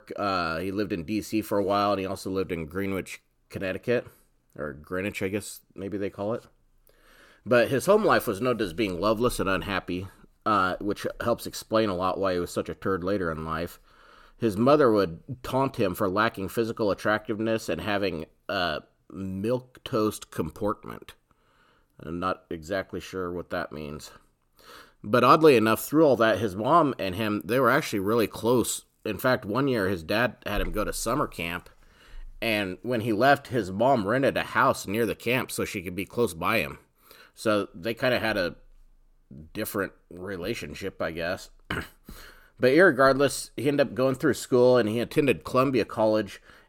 Uh, he lived in D.C. for a while, and he also lived in Greenwich, Connecticut, or Greenwich, I guess maybe they call it. But his home life was known as being loveless and unhappy, uh, which helps explain a lot why he was such a turd later in life. His mother would taunt him for lacking physical attractiveness and having a uh, milk toast comportment i'm not exactly sure what that means but oddly enough through all that his mom and him they were actually really close in fact one year his dad had him go to summer camp and when he left his mom rented a house near the camp so she could be close by him so they kind of had a different relationship i guess but regardless he ended up going through school and he attended columbia college